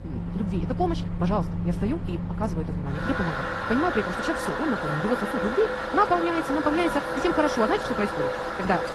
любви, это помощь, пожалуйста, я встаю и оказываю это внимание, я помогаю, понимаю при этом, что человек все, он наполнен, его сосуд любви наполняется, наполняется и всем хорошо, а знаете, что происходит, когда